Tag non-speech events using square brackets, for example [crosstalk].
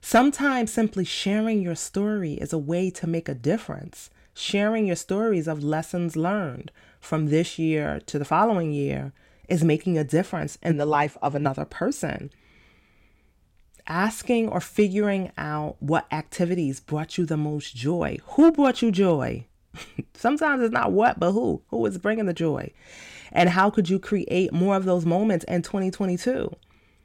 Sometimes simply sharing your story is a way to make a difference. Sharing your stories of lessons learned from this year to the following year is making a difference in the life of another person. Asking or figuring out what activities brought you the most joy. Who brought you joy? [laughs] Sometimes it's not what but who. Who is bringing the joy? And how could you create more of those moments in 2022?